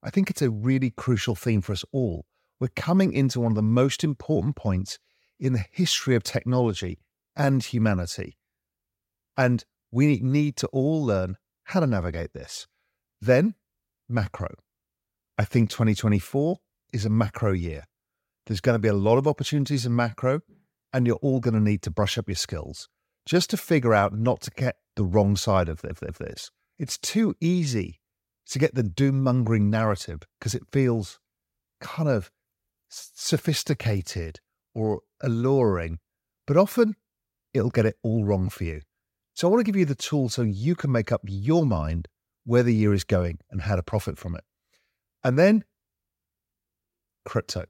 I think it's a really crucial theme for us all. We're coming into one of the most important points in the history of technology and humanity. And we need to all learn how to navigate this. Then, macro. I think 2024 is a macro year. There's going to be a lot of opportunities in macro, and you're all going to need to brush up your skills just to figure out not to get the wrong side of this. It's too easy. To get the doom mongering narrative because it feels kind of sophisticated or alluring, but often it'll get it all wrong for you. So, I want to give you the tool so you can make up your mind where the year is going and how to profit from it. And then, crypto.